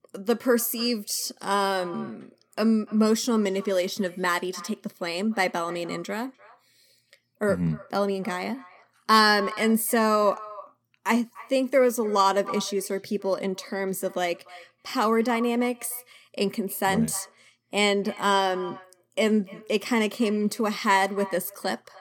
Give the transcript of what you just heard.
the perceived um emotional manipulation of maddie to take the flame by bellamy and indra or mm-hmm. bellamy and gaia um and so i think there was a lot of issues for people in terms of like power dynamics and consent right. and um and it kind of came to a head with this clip